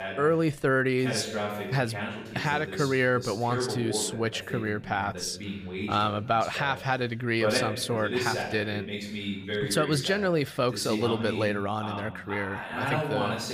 early 30s, has had a career, but wants to switch career paths. Um, about half had a degree of some sort, half didn't. So, it was generally folks a little bit later on in their career. I think the you